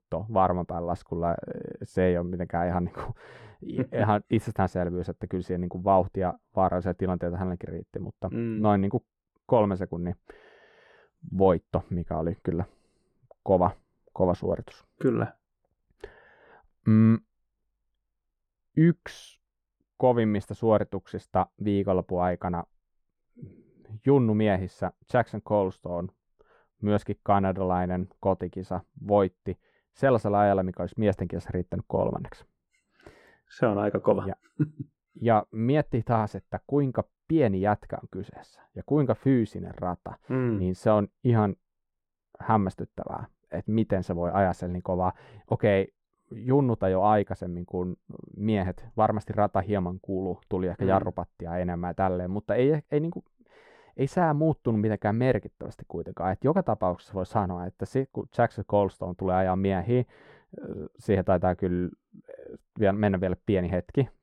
varman päällä laskulla, se ei ole mitenkään ihan, niinku, ihan itsestäänselvyys, että kyllä siihen niinku vauhtia, vaarallisia tilanteita hänelläkin riitti, mutta mm. noin niinku kolme sekunnin voitto, mikä oli kyllä kova, kova suoritus. Kyllä. Mm. Yksi... Kovimmista suorituksista viikonlopun aikana miehissä Jackson Colston, myöskin kanadalainen kotikisa, voitti sellaisella ajalla, mikä olisi miesten riittänyt kolmanneksi. Se on aika kova. Ja, ja miettii taas, että kuinka pieni jätkä on kyseessä ja kuinka fyysinen rata, mm. niin se on ihan hämmästyttävää, että miten se voi ajaa sen niin kovaa. Okei. Okay, junnuta jo aikaisemmin, kuin miehet, varmasti rata hieman kuuluu, tuli ehkä mm. jarrupattia enemmän ja tälleen, mutta ei, ei, niinku, ei sää muuttunut mitenkään merkittävästi kuitenkaan, Et joka tapauksessa voi sanoa, että sit, kun Jackson Goldstone tulee ajaa miehiä, siihen taitaa kyllä mennä vielä pieni hetki,